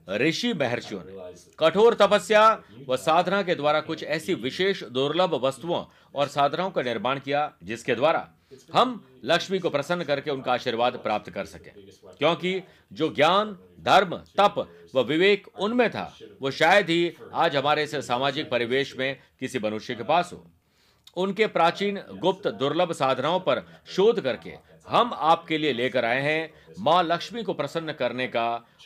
ऋषि महर्षियों ने कठोर तपस्या व साधना के द्वारा कुछ ऐसी विशेष दुर्लभ वस्तुओं और साधनाओं का निर्माण किया जिसके द्वारा हम लक्ष्मी को प्रसन्न करके उनका आशीर्वाद प्राप्त कर सकें क्योंकि जो ज्ञान धर्म तप व विवेक उनमें था वो शायद ही आज हमारे सामाजिक परिवेश में किसी मनुष्य के पास हो उनके प्राचीन गुप्त दुर्लभ साधनाओं पर शोध करके हम आपके लिए लेकर आए हैं मां लक्ष्मी को प्रसन्न करने का